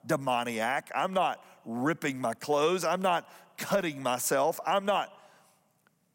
demoniac. I'm not ripping my clothes. I'm not cutting myself. I'm not.